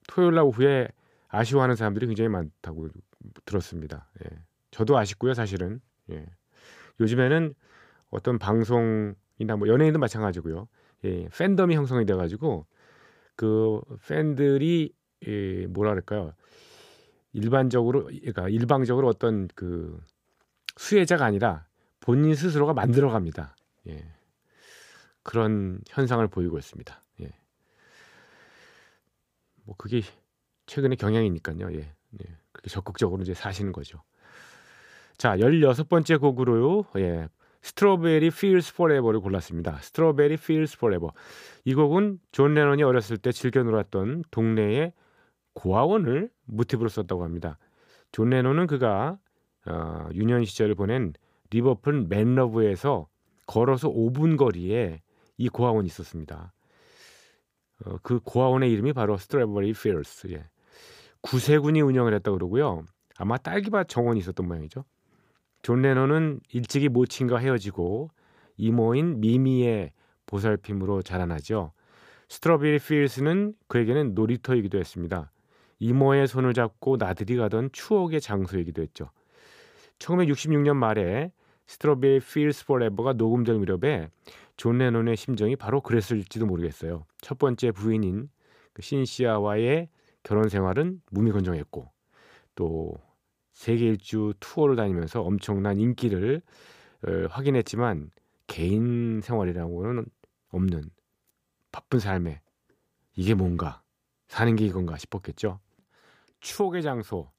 토요일 날 오후에 아쉬워하는 사람들이 굉장히 많다고 들었습니다. 예. 저도 아쉽고요, 사실은 예. 요즘에는 어떤 방송이나 뭐 연예인도 마찬가지고요. 예. 팬덤이 형성이 돼가지고 그 팬들이 예, 뭐라 럴까요 일반적으로, 그러니까 일방적으로 어떤 그 수혜자가 아니라 본인 스스로가 만들어갑니다. 예. 그런 현상을 보이고 있습니다. 예. 뭐 그게 최근의 경향이니까요. 예. 예. 그렇게 적극적으로 이제 사시는 거죠. 자, 1 6 번째 곡으로요. 스트로베리 예. feels for ever를 골랐습니다. 스트로베리 feels for ever 이 곡은 존레논이 어렸을 때 즐겨 놀았던 동네의 고아원을 무티브로 썼다고 합니다 존 레노는 그가 어, 유년 시절을 보낸 리버풀 맨러브에서 걸어서 5분 거리에 이 고아원이 있었습니다 어, 그 고아원의 이름이 바로 스트로베리 필얼스 예. 구세군이 운영을 했다고 그러고요 아마 딸기밭 정원이 있었던 모양이죠 존 레노는 일찍이 모친과 헤어지고 이모인 미미의 보살핌으로 자라나죠 스트로베리 필얼스는 그에게는 놀이터이기도 했습니다 이모의 손을 잡고 나들이 가던 추억의 장소이기도 했죠. 1966년 말에 스트로베의 Feels Forever가 녹음 될 무렵에 존 레논의 심정이 바로 그랬을지도 모르겠어요. 첫 번째 부인인 신시아와의 결혼 생활은 무미건조했고또 세계 일주 투어를 다니면서 엄청난 인기를 확인했지만 개인 생활이라고는 없는 바쁜 삶에 이게 뭔가 사는 게 이건가 싶었겠죠. 추억의 장소,